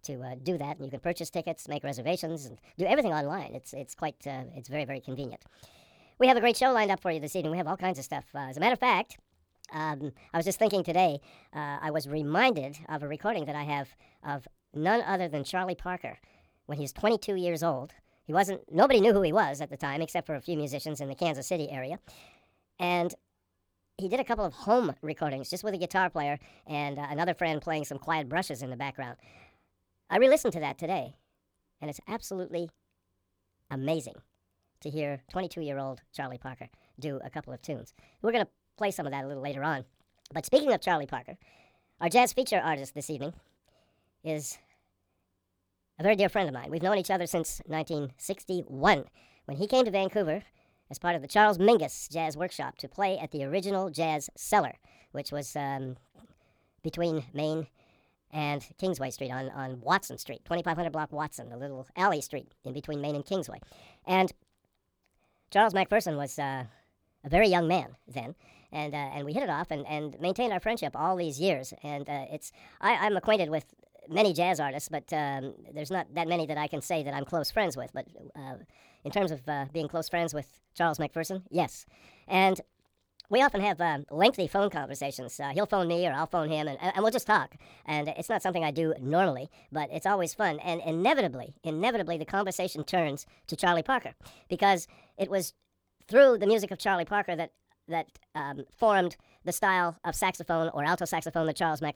to uh, do that, and you can purchase tickets, make reservations, and do everything online. It's it's quite uh, it's very very convenient. We have a great show lined up for you this evening. We have all kinds of stuff. Uh, as a matter of fact, um, I was just thinking today, uh, I was reminded of a recording that I have of none other than Charlie Parker when he was twenty two years old. He wasn't, nobody knew who he was at the time except for a few musicians in the Kansas City area. And he did a couple of home recordings just with a guitar player and uh, another friend playing some quiet brushes in the background. I re listened to that today, and it's absolutely amazing to hear 22 year old Charlie Parker do a couple of tunes we're going to play some of that a little later on. but speaking of charlie parker, our jazz feature artist this evening is a very dear friend of mine. we've known each other since 1961 when he came to vancouver as part of the charles mingus jazz workshop to play at the original jazz cellar, which was um, between maine, and Kingsway Street on, on Watson Street, twenty five hundred block Watson, the little alley street in between Main and Kingsway, and Charles Macpherson was uh, a very young man then, and uh, and we hit it off and and maintained our friendship all these years, and uh, it's I, I'm acquainted with. Many jazz artists, but um, there's not that many that I can say that I'm close friends with. But uh, in terms of uh, being close friends with Charles McPherson, yes, and we often have uh, lengthy phone conversations. Uh, he'll phone me, or I'll phone him, and uh, and we'll just talk. And it's not something I do normally, but it's always fun. And inevitably, inevitably, the conversation turns. To Charlie Parker, because it was through the music of Charlie Parker that that um, formed the style of saxophone or alto saxophone that Charles